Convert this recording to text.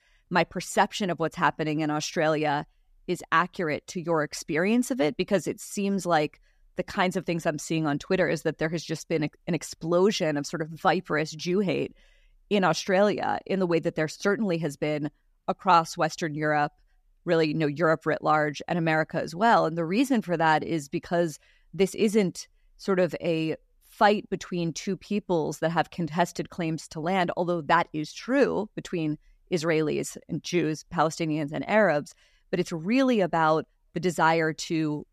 my perception of what's happening in australia is accurate to your experience of it because it seems like the kinds of things I'm seeing on Twitter is that there has just been a, an explosion of sort of viperous Jew hate in Australia, in the way that there certainly has been across Western Europe, really, you know, Europe writ large and America as well. And the reason for that is because this isn't sort of a fight between two peoples that have contested claims to land, although that is true between Israelis and Jews, Palestinians and Arabs. But it's really about the desire to